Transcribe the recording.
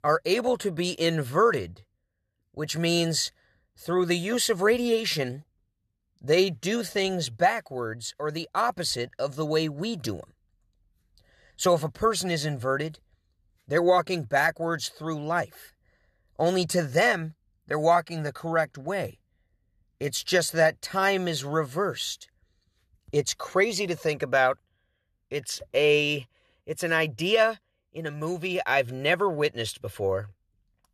are able to be inverted, which means through the use of radiation they do things backwards or the opposite of the way we do them. So if a person is inverted, they're walking backwards through life only to them they're walking the correct way it's just that time is reversed it's crazy to think about it's a it's an idea in a movie i've never witnessed before